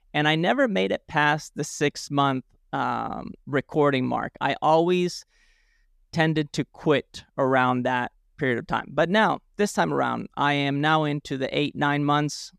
And I never made it past the six month um, recording mark. I always tended to quit around that period of time. But now, this time around, I am now into the eight, nine months